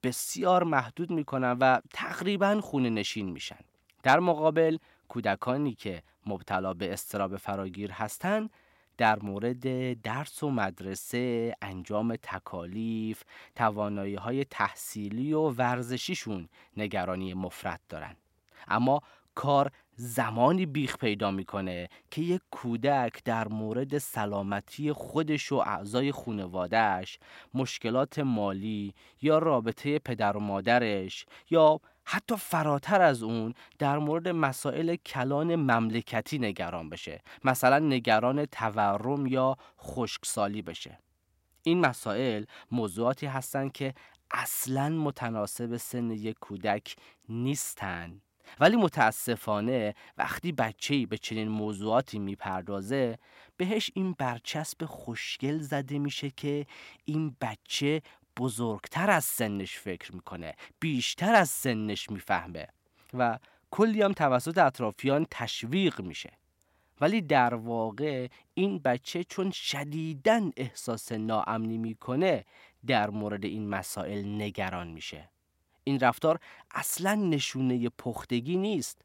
بسیار محدود میکنن و تقریبا خونه نشین میشن. در مقابل کودکانی که مبتلا به استراب فراگیر هستند در مورد درس و مدرسه، انجام تکالیف، توانایی های تحصیلی و ورزشیشون نگرانی مفرد دارند. اما کار زمانی بیخ پیدا میکنه که یک کودک در مورد سلامتی خودش و اعضای خونوادهش مشکلات مالی یا رابطه پدر و مادرش یا حتی فراتر از اون در مورد مسائل کلان مملکتی نگران بشه. مثلا نگران تورم یا خشکسالی بشه. این مسائل موضوعاتی هستند که اصلا متناسب سن یک کودک نیستن. ولی متاسفانه وقتی بچهی به چنین موضوعاتی میپردازه بهش این برچسب خوشگل زده میشه که این بچه بزرگتر از سنش فکر میکنه بیشتر از سنش میفهمه و کلی هم توسط اطرافیان تشویق میشه ولی در واقع این بچه چون شدیدن احساس ناامنی میکنه در مورد این مسائل نگران میشه این رفتار اصلا نشونه پختگی نیست